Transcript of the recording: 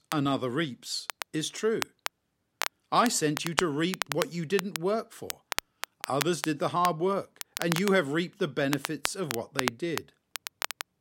another reaps, is true. I sent you to reap what you didn't work for. Others did the hard work, and you have reaped the benefits of what they did.